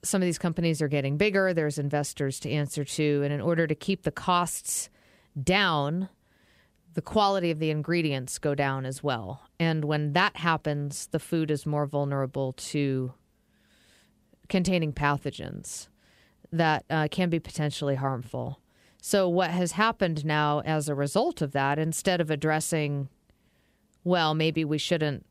some of these companies are getting bigger. There's investors to answer to. And in order to keep the costs down, the quality of the ingredients go down as well. And when that happens, the food is more vulnerable to containing pathogens that uh, can be potentially harmful. So, what has happened now as a result of that, instead of addressing, well, maybe we shouldn't